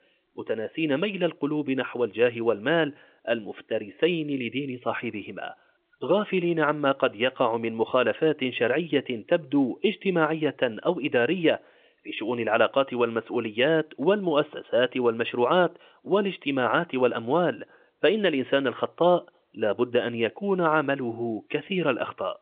متناسين ميل القلوب نحو الجاه والمال المفترسين لدين صاحبهما غافلين عما قد يقع من مخالفات شرعية تبدو اجتماعية أو إدارية في شؤون العلاقات والمسؤوليات والمؤسسات والمشروعات والاجتماعات والأموال فإن الإنسان الخطاء لا بد أن يكون عمله كثير الأخطاء